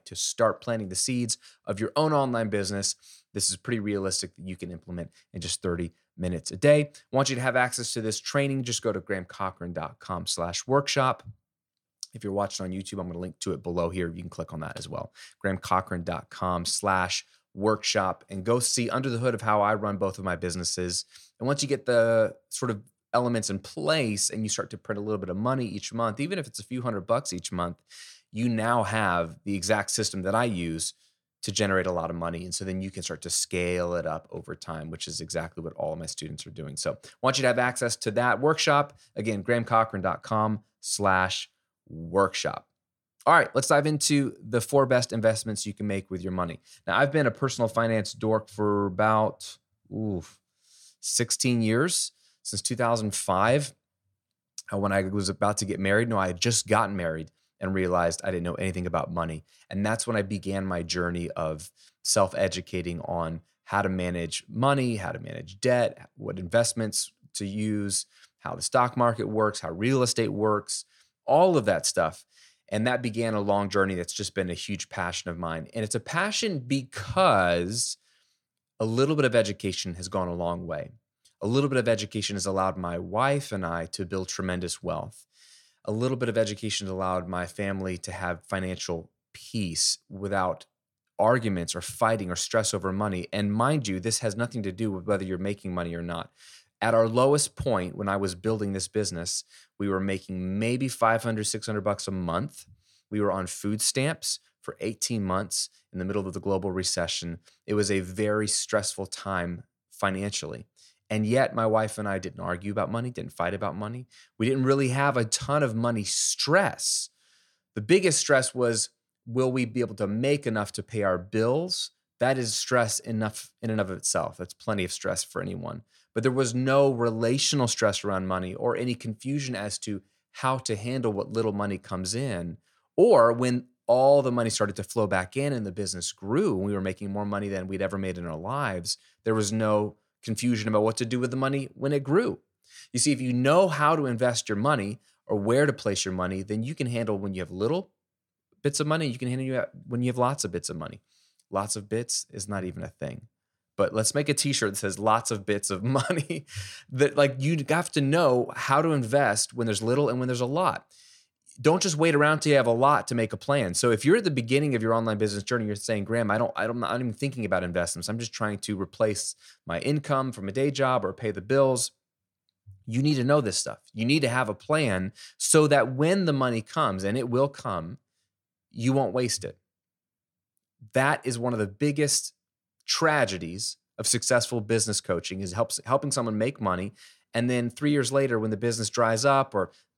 to start planting the seeds of your own online business. This is pretty realistic that you can implement in just 30 minutes a day. I want you to have access to this training. Just go to grahamcochran.com slash workshop. If you're watching on YouTube, I'm going to link to it below here. You can click on that as well. GrahamCochran.com/workshop and go see under the hood of how I run both of my businesses. And once you get the sort of elements in place, and you start to print a little bit of money each month, even if it's a few hundred bucks each month, you now have the exact system that I use to generate a lot of money. And so then you can start to scale it up over time, which is exactly what all of my students are doing. So I want you to have access to that workshop again. GrahamCochran.com/workshop Workshop. All right, let's dive into the four best investments you can make with your money. Now, I've been a personal finance dork for about ooh, 16 years since 2005 when I was about to get married. No, I had just gotten married and realized I didn't know anything about money. And that's when I began my journey of self educating on how to manage money, how to manage debt, what investments to use, how the stock market works, how real estate works. All of that stuff. And that began a long journey that's just been a huge passion of mine. And it's a passion because a little bit of education has gone a long way. A little bit of education has allowed my wife and I to build tremendous wealth. A little bit of education has allowed my family to have financial peace without arguments or fighting or stress over money. And mind you, this has nothing to do with whether you're making money or not. At our lowest point when I was building this business, we were making maybe 500, 600 bucks a month. We were on food stamps for 18 months in the middle of the global recession. It was a very stressful time financially. And yet, my wife and I didn't argue about money, didn't fight about money. We didn't really have a ton of money stress. The biggest stress was will we be able to make enough to pay our bills? That is stress enough in and of itself. That's plenty of stress for anyone. But there was no relational stress around money or any confusion as to how to handle what little money comes in. Or when all the money started to flow back in and the business grew, we were making more money than we'd ever made in our lives. There was no confusion about what to do with the money when it grew. You see, if you know how to invest your money or where to place your money, then you can handle when you have little bits of money, you can handle when you have lots of bits of money. Lots of bits is not even a thing. But let's make a t-shirt that says lots of bits of money that like you have to know how to invest when there's little and when there's a lot. Don't just wait around till you have a lot to make a plan. So if you're at the beginning of your online business journey, you're saying, Graham, I don't, I don't I'm not, I'm even thinking about investments. I'm just trying to replace my income from a day job or pay the bills. You need to know this stuff. You need to have a plan so that when the money comes and it will come, you won't waste it. That is one of the biggest tragedies of successful business coaching is helps helping someone make money. And then three years later, when the business dries up or